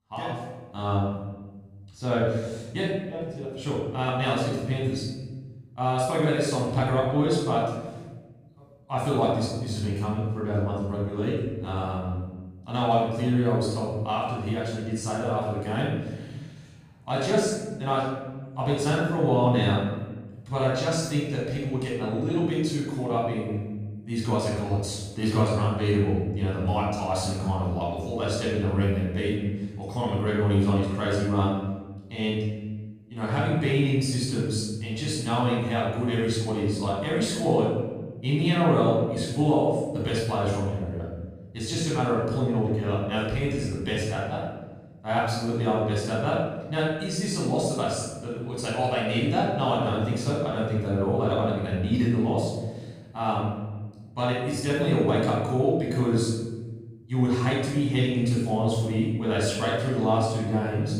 half. Yep. Um, so, yeah, yeah, I can see that for sure. Um, now let's get to the Panthers. I uh, spoke about this on Packer Up Boys, but. I feel like this, this has been coming for about a month of rugby league. Um, I know Ivan Cleary, I was told after that, he actually did say that after the game. I just, and I, I've been saying it for a while now, but I just think that people were getting a little bit too caught up in these guys are gods. These guys are unbeatable. You know, the Mike Tyson kind of like, before they step in the ring, they're beaten. Or Conor McGregor when he was on his crazy run. And, you know, having been in systems and just knowing how good every squad is, like every squad in the nrl is full of the best players from their area it's just a matter of pulling it all together now the panthers are the best at that they absolutely are the best at that now is this a loss that i would say oh they needed that no i don't think so i don't think that at all i don't think they needed the loss um, but it's definitely a wake-up call because you would hate to be heading into finals footy where they scrape through the last two games